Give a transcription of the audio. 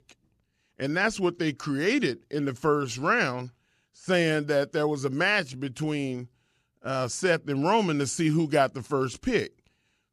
And that's what they created in the first round, saying that there was a match between uh, Seth and Roman to see who got the first pick.